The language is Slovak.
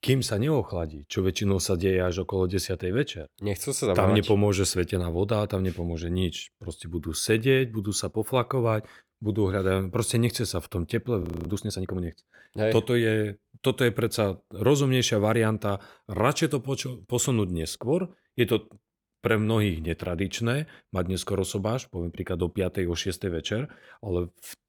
kým sa neochladí, čo väčšinou sa deje až okolo 10. večer. Nechcú sa zabravať. Tam nepomôže svetená voda, tam nepomôže nič. Proste budú sedieť, budú sa poflakovať, budú hľadať. Proste nechce sa v tom teple, v dusne sa nikomu nechce. Hej. Toto je, toto je predsa rozumnejšia varianta. Radšej to poču, posunúť neskôr. Je to pre mnohých netradičné, mať neskôr sobáš, poviem príklad do 5. o 6. večer, ale v